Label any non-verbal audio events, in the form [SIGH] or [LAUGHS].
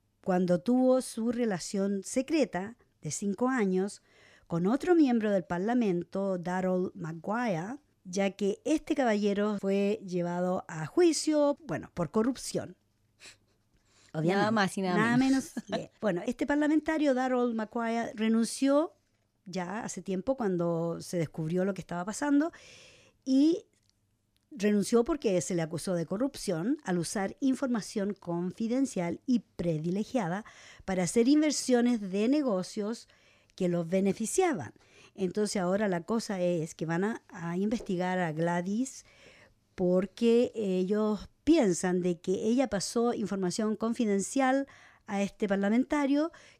cuando tuvo su relación secreta de cinco años con otro miembro del parlamento Darold Maguire ya que este caballero fue llevado a juicio bueno por corrupción Obviamente. nada más y nada, nada menos, menos. Yeah. [LAUGHS] bueno este parlamentario Darold Maguire renunció ya hace tiempo cuando se descubrió lo que estaba pasando, y renunció porque se le acusó de corrupción al usar información confidencial y privilegiada para hacer inversiones de negocios que los beneficiaban. Entonces ahora la cosa es que van a, a investigar a Gladys porque ellos piensan de que ella pasó información confidencial a este parlamentario